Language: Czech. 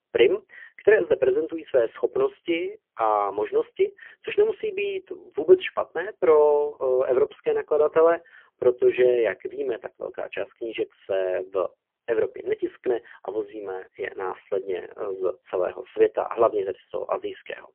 prim, které zde prezentují své schopnosti a možnosti, což nemusí být vůbec špatné pro evropské nakladatele. Protože, jak víme, tak velká část knížek se v Evropě netiskne a vozíme je následně z celého světa, hlavně tedy z toho azijského.